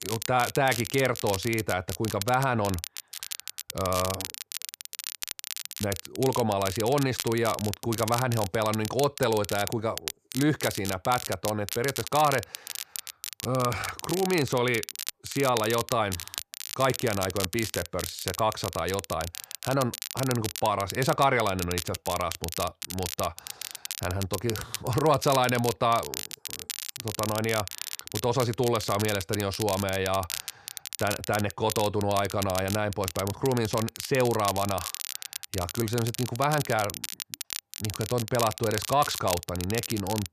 tämäkin kertoo siitä, että kuinka vähän on... Öö, näitä ulkomaalaisia onnistuja, mutta kuinka vähän he on pelannut niin otteluita ja kuinka lyhkä siinä pätkät on. periaatteessa kahden Krumins oli siellä jotain kaikkien aikojen pistepörssissä, 200 jotain. Hän on, hän on niin paras. Esa Karjalainen on itse asiassa paras, mutta, mutta hän on toki on ruotsalainen, mutta, tota noin, ja, mutta osasi tullessaan mielestäni jo Suomeen ja tänne kotoutunut aikana ja näin poispäin, mutta Krumins on seuraavana, ja kyllä sellaiset niin vähänkään, niin kuin, että on pelattu edes kaksi kautta, niin nekin on